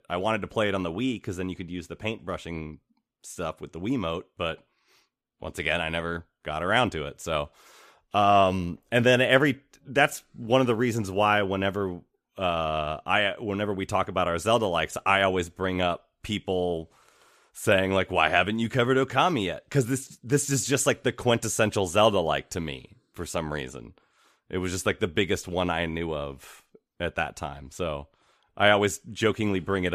I wanted to play it on the Wii cuz then you could use the paint brushing stuff with the Wii but once again, I never got around to it. So, um and then every that's one of the reasons why whenever uh I whenever we talk about our Zelda likes, I always bring up people saying like, "Why haven't you covered Okami yet?" cuz this this is just like the quintessential Zelda like to me for some reason it was just like the biggest one i knew of at that time so i always jokingly bring it